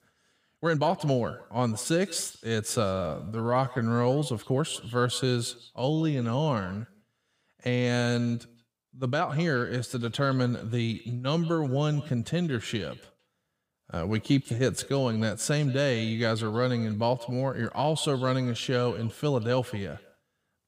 we're in baltimore on the sixth it's uh, the rock and rolls of course versus Ole and Arn. And the bout here is to determine the number one contendership. Uh, we keep the hits going. That same day, you guys are running in Baltimore. You're also running a show in Philadelphia.